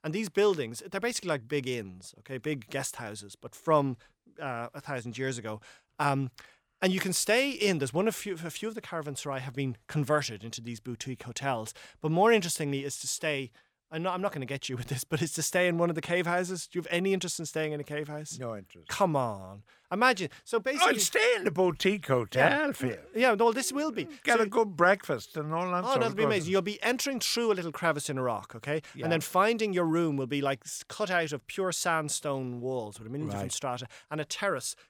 And these buildings, they're basically like big inns, okay, big guest houses, but from uh, a thousand years ago. Um, and you can stay in there's one of few, a few of the caravanserai have been converted into these boutique hotels but more interestingly is to stay I I'm, I'm not gonna get you with this, but it's to stay in one of the cave houses. Do you have any interest in staying in a cave house? No interest. Come on. Imagine so basically oh, i stay in the boutique hotel yeah, for you. Yeah, well, this will be. Get so, a good breakfast and all that stuff. Oh, sort of that'll be amazing. You'll be entering through a little crevice in a rock, okay? Yeah. And then finding your room will be like cut out of pure sandstone walls with a million right. different strata and a terrace